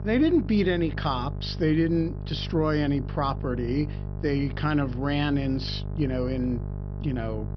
they didn't beat any cops, they didn't destroy any property. They kind of ran in, you know, in, you know,